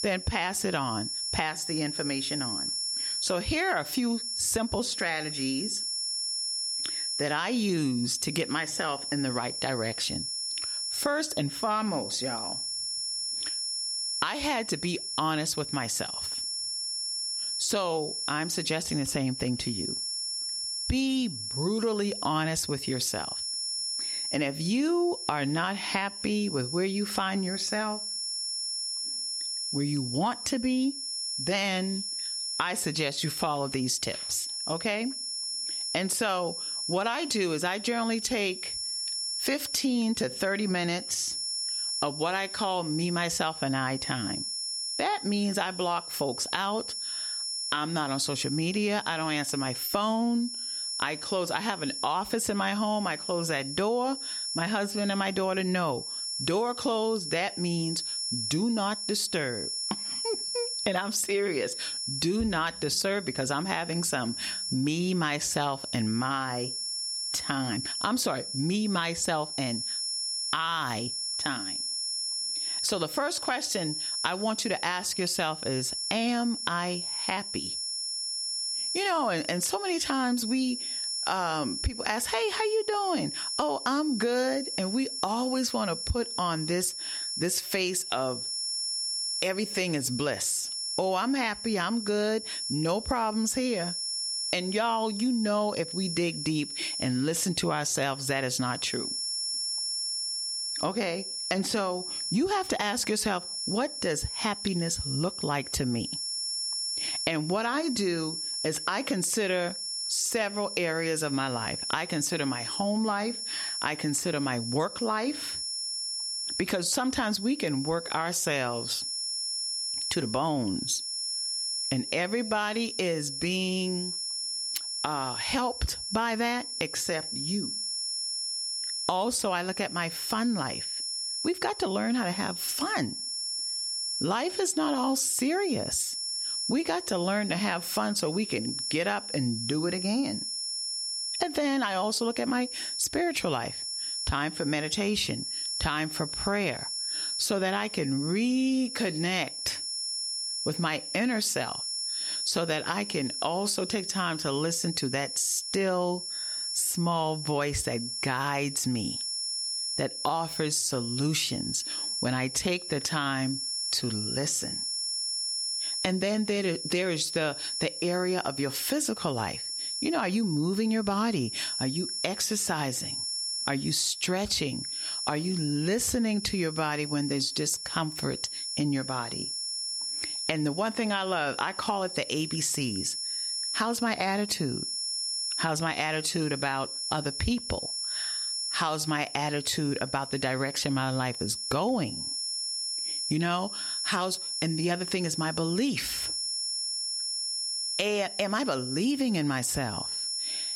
then pass it on pass the information on so, here are a few simple strategies that I use to get myself in the right direction. First and foremost, y'all, I had to be honest with myself. So, I'm suggesting the same thing to you be brutally honest with yourself. And if you are not happy with where you find yourself, where you want to be, then I suggest you follow these tips, okay? And so, what I do is I generally take 15 to 30 minutes of what I call me, myself, and I time. That means I block folks out. I'm not on social media. I don't answer my phone. I close, I have an office in my home. I close that door. My husband and my daughter know door closed. That means do not disturb. And I'm serious. Do not deserve because I'm having some me, myself, and my time. I'm sorry, me, myself, and I time. So the first question I want you to ask yourself is, am I happy? You know, and, and so many times we um, people ask, hey, how you doing? Oh, I'm good. And we always want to put on this this face of everything is bliss. Oh, I'm happy. I'm good. No problems here. And y'all, you know, if we dig deep and listen to ourselves, that is not true. Okay. And so you have to ask yourself what does happiness look like to me? And what I do is I consider several areas of my life. I consider my home life, I consider my work life, because sometimes we can work ourselves. To the bones, and everybody is being uh, helped by that except you. Also, I look at my fun life. We've got to learn how to have fun. Life is not all serious. We got to learn to have fun so we can get up and do it again. And then I also look at my spiritual life time for meditation, time for prayer, so that I can reconnect. With my inner self so that I can also take time to listen to that still small voice that guides me, that offers solutions when I take the time to listen. And then there, there is the, the area of your physical life. You know, are you moving your body? Are you exercising? Are you stretching? Are you listening to your body when there's discomfort in your body? And the one thing I love, I call it the ABCs. How's my attitude? How's my attitude about other people? How's my attitude about the direction my life is going? You know, how's, and the other thing is my belief. Am, am I believing in myself?